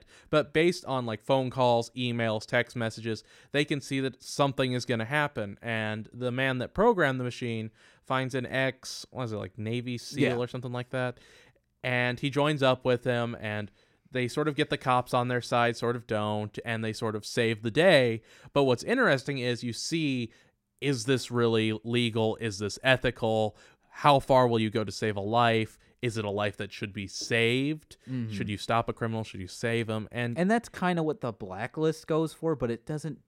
but based on like phone calls, emails, text messages, they can see that something is going to happen. And the man that programmed the machine finds an ex, what is it, like Navy SEAL yeah. or something like that. And he joins up with him and. They sort of get the cops on their side, sort of don't, and they sort of save the day. But what's interesting is you see: is this really legal? Is this ethical? How far will you go to save a life? Is it a life that should be saved? Mm-hmm. Should you stop a criminal? Should you save them? And and that's kind of what the blacklist goes for, but it doesn't